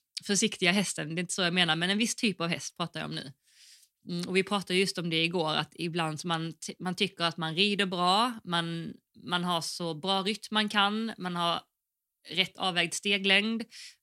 försiktiga hästen, det är inte så jag menar, men en viss typ av häst pratar jag om nu. Och vi pratade just om det igår, att ibland man, man tycker att man rider bra, man, man har så bra rytm man kan, man har rätt avvägd steglängd,